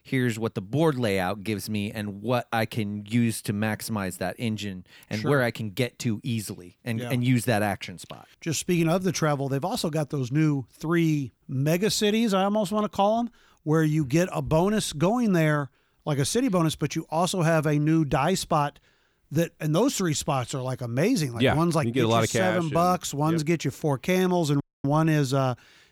here's what the board layout gives me and what i can use to maximize that engine and sure. where i can get to easily and, yeah. and use that action spot just speaking of the travel they've also got those new three mega cities i almost want to call them where you get a bonus going there like a city bonus but you also have a new die spot that and those three spots are like amazing like yeah, one's like you get, get a lot you 7 bucks, and, one's yep. get you four camels and one is uh